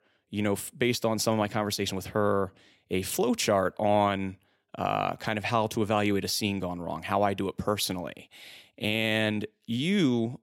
know—based f- on some of my conversation with her—a flowchart on. Uh, kind of how to evaluate a scene gone wrong. How I do it personally, and you